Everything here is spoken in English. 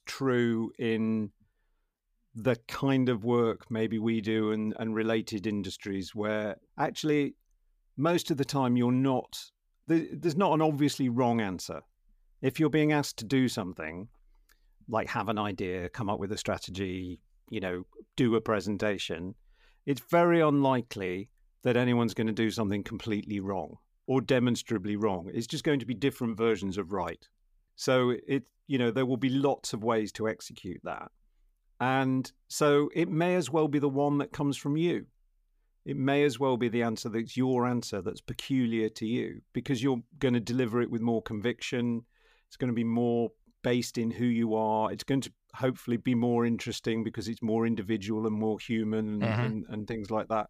true in the kind of work maybe we do and in, in related industries where actually, most of the time, you're not, there's not an obviously wrong answer. If you're being asked to do something, Like, have an idea, come up with a strategy, you know, do a presentation. It's very unlikely that anyone's going to do something completely wrong or demonstrably wrong. It's just going to be different versions of right. So, it, you know, there will be lots of ways to execute that. And so, it may as well be the one that comes from you. It may as well be the answer that's your answer that's peculiar to you because you're going to deliver it with more conviction. It's going to be more based in who you are it's going to hopefully be more interesting because it's more individual and more human mm-hmm. and, and things like that